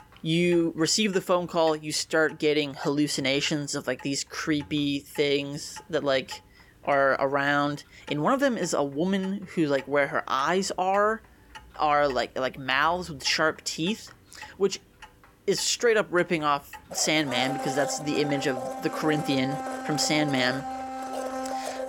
You receive the phone call, you start getting hallucinations of like these creepy things that like are around. And one of them is a woman who like where her eyes are are like like mouths with sharp teeth, which is straight up ripping off Sandman because that's the image of the Corinthian from Sandman.